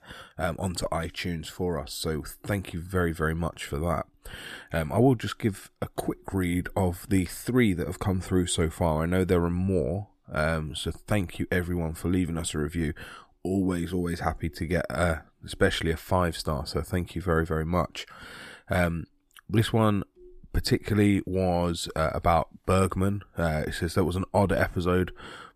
um, onto iTunes for us so thank you very very much for that um, I will just give a quick read of the three that have come through so far I know there are more um, so thank you everyone for leaving us a review always always happy to get a, especially a five star so thank you very very much um this one particularly was uh, about Bergman. Uh, it says that was an odd episode,